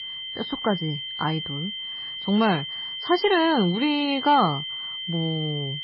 속까지 아이돌 정말 사실은 우리가